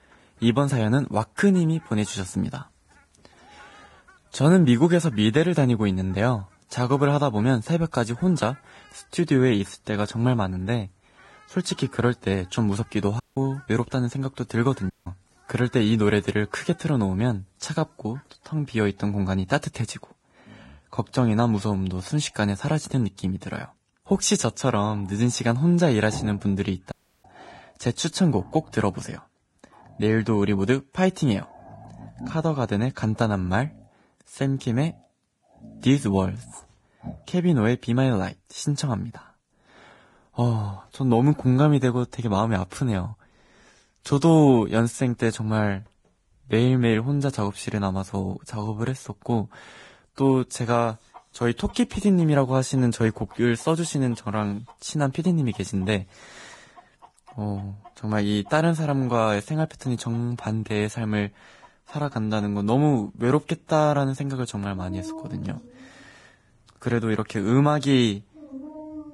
이번 사연은 와크님이 보내주셨습니다. 저는 미국에서 미대를 다니고 있는데요. 작업을 하다 보면 새벽까지 혼자 스튜디오에 있을 때가 정말 많은데. 솔직히 그럴 때좀 무섭기도 하고 외롭다는 생각도 들거든요. 그럴 때이 노래들을 크게 틀어놓으면 차갑고 텅 비어있던 공간이 따뜻해지고 걱정이나 무서움도 순식간에 사라지는 느낌이 들어요. 혹시 저처럼 늦은 시간 혼자 일하시는 분들이 있다면 제 추천곡 꼭 들어보세요. 내일도 우리 모두 파이팅해요. 카더가든의 간단한 말, 샘킴의 t h e s Walls, 케비노의 Be My Light 신청합니다. 어, 전 너무 공감이 되고 되게 마음이 아프네요. 저도 연습생 때 정말 매일매일 혼자 작업실에 남아서 작업을 했었고, 또 제가 저희 토끼 피디님이라고 하시는 저희 곡을 써주시는 저랑 친한 피디님이 계신데, 어, 정말 이 다른 사람과의 생활 패턴이 정반대의 삶을 살아간다는 거 너무 외롭겠다라는 생각을 정말 많이 했었거든요. 그래도 이렇게 음악이